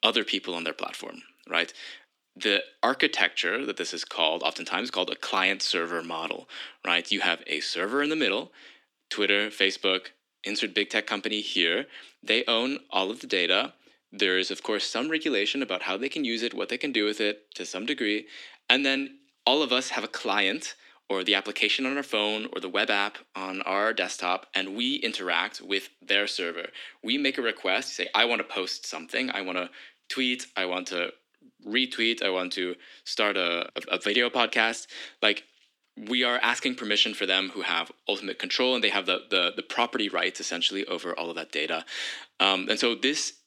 other people on their platform, right? The architecture that this is called, oftentimes called a client server model, right? You have a server in the middle, Twitter, Facebook, insert big tech company here. They own all of the data. There is, of course, some regulation about how they can use it, what they can do with it to some degree. And then all of us have a client. Or the application on our phone, or the web app on our desktop, and we interact with their server. We make a request. Say, I want to post something. I want to tweet. I want to retweet. I want to start a, a video podcast. Like we are asking permission for them, who have ultimate control, and they have the the, the property rights essentially over all of that data. Um, and so this